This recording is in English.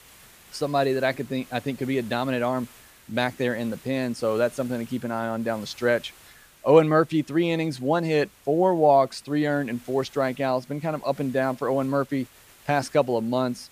Somebody that I could think I think could be a dominant arm back there in the pen. So that's something to keep an eye on down the stretch. Owen Murphy, three innings, one hit, four walks, three earned, and four strikeouts. Been kind of up and down for Owen Murphy the past couple of months.